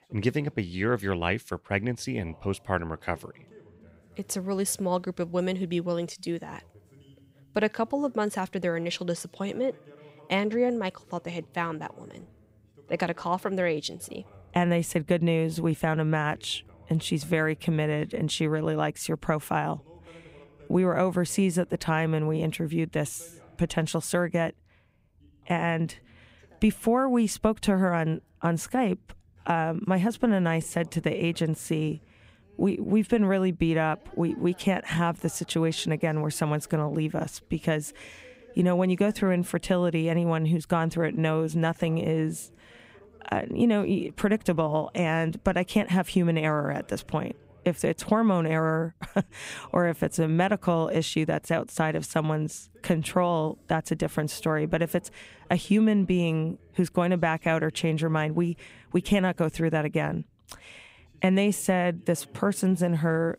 and giving up a year of your life for pregnancy and postpartum recovery. It's a really small group of women who'd be willing to do that. But a couple of months after their initial disappointment, Andrea and Michael thought they had found that woman. They got a call from their agency. And they said, Good news, we found a match and she's very committed and she really likes your profile. We were overseas at the time and we interviewed this potential surrogate. And before we spoke to her on, on Skype, uh, my husband and I said to the agency, We we've been really beat up. We we can't have the situation again where someone's gonna leave us because, you know, when you go through infertility, anyone who's gone through it knows nothing is Uh, You know, predictable, and but I can't have human error at this point. If it's hormone error, or if it's a medical issue that's outside of someone's control, that's a different story. But if it's a human being who's going to back out or change her mind, we we cannot go through that again. And they said this person's in her,